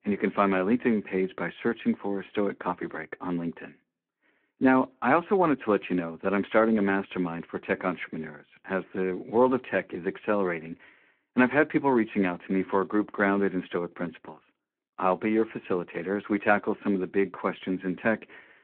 and you can find my LinkedIn page by searching for Stoic Coffee Break on LinkedIn. Now, I also wanted to let you know that I'm starting a mastermind for tech entrepreneurs as the world of tech is accelerating, and I've had people reaching out to me for a group grounded in Stoic principles. I'll be your facilitator as we tackle some of the big questions in tech